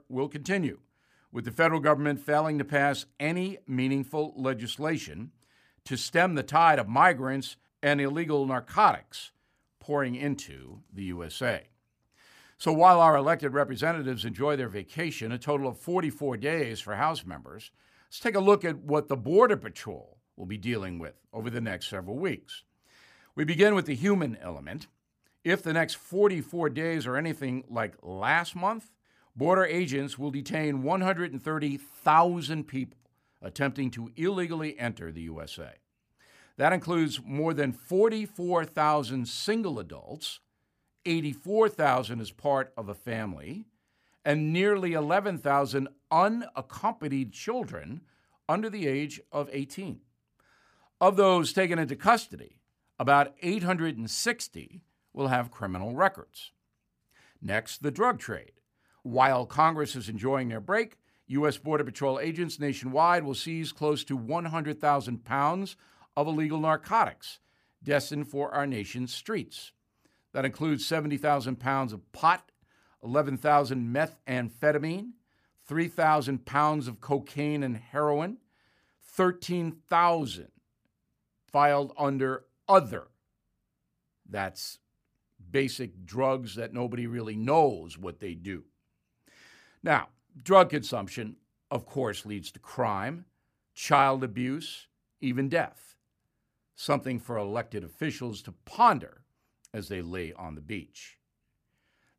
will continue. With the federal government failing to pass any meaningful legislation to stem the tide of migrants and illegal narcotics pouring into the USA. So, while our elected representatives enjoy their vacation, a total of 44 days for House members, let's take a look at what the Border Patrol will be dealing with over the next several weeks. We begin with the human element. If the next 44 days are anything like last month, Border agents will detain 130,000 people attempting to illegally enter the USA. That includes more than 44,000 single adults, 84,000 as part of a family, and nearly 11,000 unaccompanied children under the age of 18. Of those taken into custody, about 860 will have criminal records. Next, the drug trade. While Congress is enjoying their break, U.S. Border Patrol agents nationwide will seize close to 100,000 pounds of illegal narcotics destined for our nation's streets. That includes 70,000 pounds of pot, 11,000 methamphetamine, 3,000 pounds of cocaine and heroin, 13,000 filed under other. That's basic drugs that nobody really knows what they do. Now, drug consumption, of course, leads to crime, child abuse, even death. Something for elected officials to ponder as they lay on the beach.